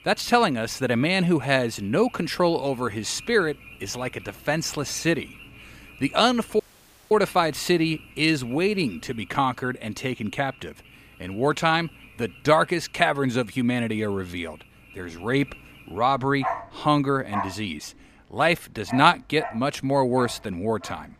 That's telling us that a man who has no control over his spirit is like a defenseless city. The unfortified city is waiting to be conquered and taken captive. In wartime, the darkest caverns of humanity are revealed. There's rape, robbery, hunger, and disease. Life does not get much more worse than wartime.